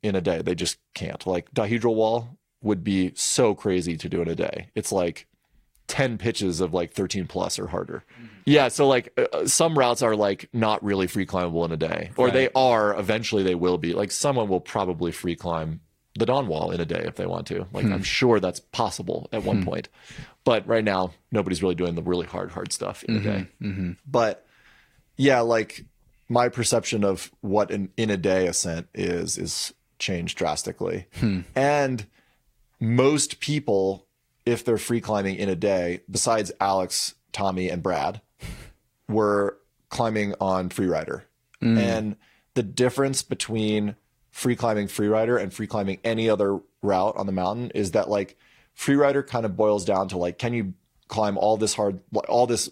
in a day. They just can't like dihedral wall would be so crazy to do in a day. It's like, Ten pitches of like thirteen plus or harder, yeah. So like uh, some routes are like not really free climbable in a day, or right. they are. Eventually, they will be. Like someone will probably free climb the Dawn Wall in a day if they want to. Like hmm. I'm sure that's possible at one hmm. point, but right now nobody's really doing the really hard hard stuff in mm-hmm. a day. Mm-hmm. But yeah, like my perception of what an in a day ascent is is changed drastically, hmm. and most people. If they're free climbing in a day besides alex tommy and brad were climbing on free rider mm. and the difference between free climbing free rider and free climbing any other route on the mountain is that like free rider kind of boils down to like can you climb all this hard all this